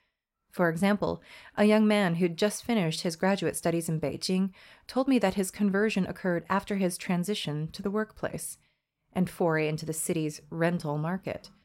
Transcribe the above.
For example, a young man who'd just finished his graduate studies in Beijing told me that his conversion occurred after his transition to the workplace and foray into the city's rental market.